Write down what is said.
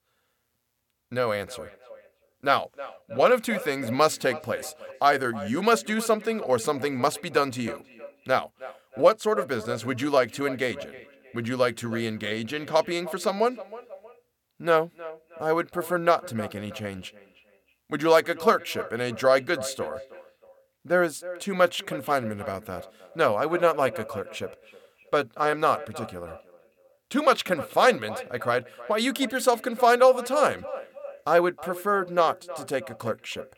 No answer. Now, one of two things must take place. Either you must do something, or something must be done to you. Now, what sort of business would you like to engage in? Would you like to re-engage in copying for someone? No, I would prefer not to make any change. Would you like a clerkship in a dry goods store? There is too much confinement about that. No, I would not like a clerkship. But I am not particular. Too much confinement, I cried. Why you keep yourself confined all the time. I would prefer not to take a clerkship,